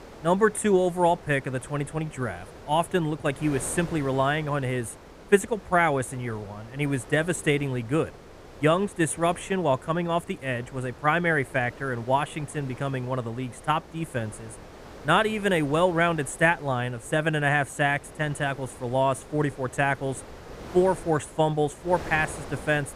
number two overall pick of the 2020 draft often looked like he was simply relying on his physical prowess in year one, and he was devastatingly good. Young's disruption while coming off the edge was a primary factor in Washington becoming one of the league's top defenses. Not even a well rounded stat line of seven and a half sacks, 10 tackles for loss, 44 tackles, four forced fumbles, four passes defense,